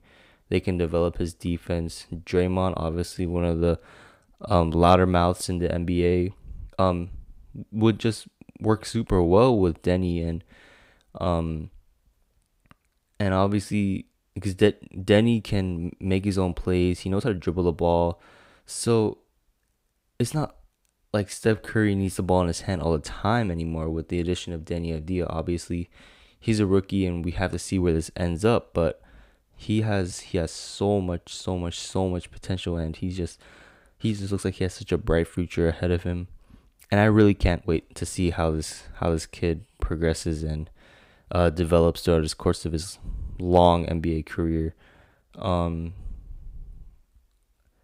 they can develop his defense. Draymond, obviously one of the um, louder mouths in the NBA, um, would just work super well with Denny, and um, and obviously because Denny can make his own plays, he knows how to dribble the ball, so it's not like Steph curry needs the ball in his hand all the time anymore with the addition of Danny dia obviously he's a rookie and we have to see where this ends up but he has he has so much so much so much potential and he's just he just looks like he has such a bright future ahead of him and i really can't wait to see how this how this kid progresses and uh develops throughout his course of his long nba career um